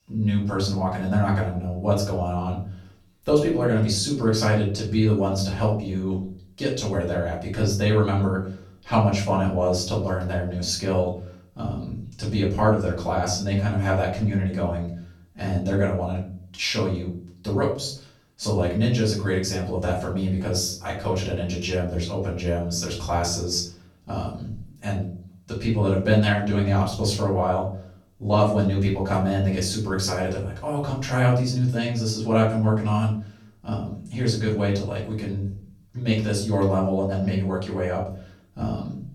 new person walking in. They're not gonna know what's going on." Those people are gonna be super excited to be the ones to help you. Get to where they're at because they remember how much fun it was to learn their new skill, um, to be a part of their class. And they kind of have that community going and they're going to want to show you the ropes. So, like Ninja is a great example of that for me because I coach at a Ninja gym. There's open gyms, there's classes. Um, and the people that have been there doing the obstacles for a while love when new people come in. They get super excited. They're like, oh, come try out these new things. This is what I've been working on. Um, here's a good way to like, we can. Make this your level and then maybe work your way up. Um,